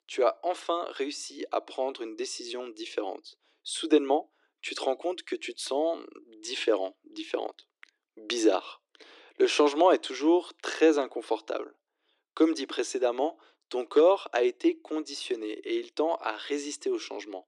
Tu as enfin réussi à prendre une décision différente. Soudainement, tu te rends compte que tu te sens différent, différente, bizarre. Le changement est toujours très inconfortable. Comme dit précédemment, son corps a été conditionné et il tend à résister au changement.